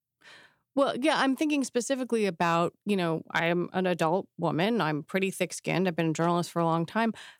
Well, yeah, I'm thinking specifically about, you know, I am an adult woman. I'm pretty thick skinned. I've been a journalist for a long time.